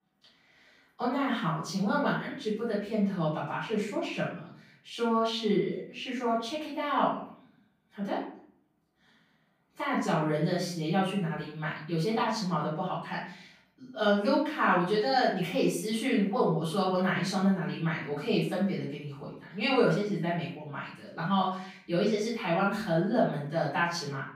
哦、oh,，那好，请问晚安直播的片头爸爸是说什么？说是是说 check it out。好的，大脚人的鞋要去哪里买？有些大尺码的不好看。呃，卢卡，我觉得你可以私信问我说我哪一双在哪里买的，我可以分别的给你回答。因为我有些鞋在美国买的，然后有一些是台湾很冷门的大尺码